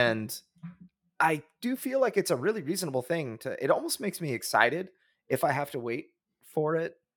I do feel like it's a really reasonable thing to, it almost makes me excited if I have to wait for it.